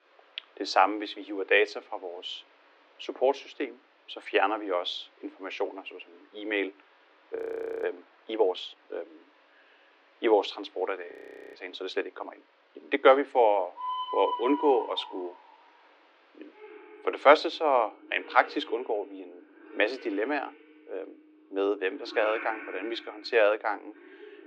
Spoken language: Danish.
Det samme, hvis vi hiver data fra vores supportsystem, så fjerner vi også informationer, såsom e-mail i vores af data ind, så det slet ikke kommer ind. Jamen det gør vi for at for undgå at skulle... For det første så, rent praktisk, undgår vi en masse dilemmaer øh, med hvem der skal have adgang, hvordan vi skal håndtere adgangen.